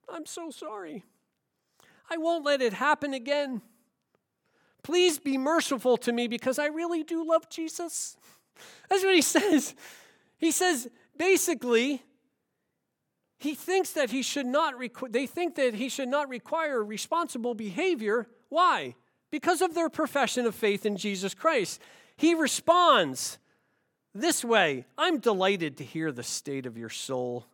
I'm so sorry. I won't let it happen again. Please be merciful to me because I really do love Jesus. That's what he says. He says, basically, he thinks that he should not requ- they think that he should not require responsible behavior. Why? Because of their profession of faith in Jesus Christ. He responds, "This way, I'm delighted to hear the state of your soul.